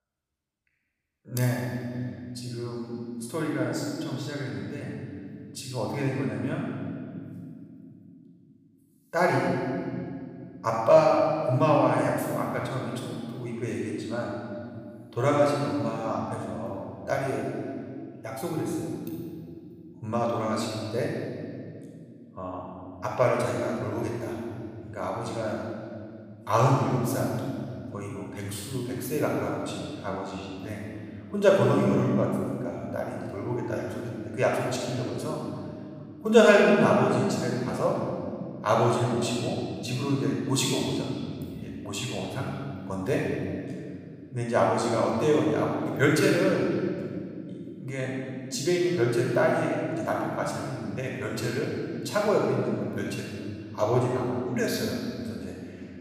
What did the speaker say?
네 지금 스토리가 처음 시작을 했는데 지금 어떻게 된 거냐면 딸이 아빠 엄마와의 약속 아까 처음에 초 도입부 얘기했지만 돌아가신 엄마 앞에서 딸이 약속을 했어요. 엄마가 돌아가시기 때 어, 아빠를 자기가 돌보겠다. 그러니까 아버지가 아흔일곱 살 거의 뭐 백수 백수에 가까우신아버지신데 혼자 거동이 어려울 것 같으니까 딸이 이제 돌보겠다 약속했는데 을그 약속을 지키려고 해서 혼자 살고 있는 아버지 집에 가서 아버지를 모시고 집으로 이제 모시고 온 거죠. 이제 모시고 온상 건데 근데 이제 아버지가 어때요? 이제 아, 별채를 이게 집에 있는 별채를 딸이 이제 남편과 같이 살고 있는데 별채를 차고 옆에 있는 걸 별채를 아버지 방으로 꾸렸어요. 그래서 이제